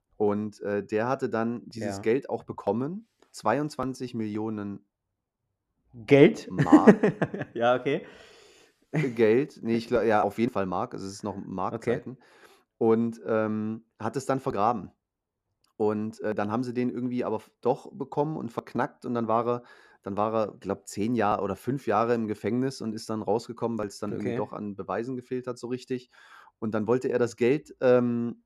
und äh, der hatte dann dieses ja. Geld auch bekommen 22 Millionen Geld Mark. Ja, okay. Geld. Nee, ich glaub, ja auf jeden Fall Mark, also es ist noch Markzeiten. Okay und ähm, hat es dann vergraben und äh, dann haben sie den irgendwie aber doch bekommen und verknackt und dann war er dann war er glaube zehn Jahre oder fünf Jahre im Gefängnis und ist dann rausgekommen weil es dann okay. irgendwie doch an Beweisen gefehlt hat so richtig und dann wollte er das Geld ähm,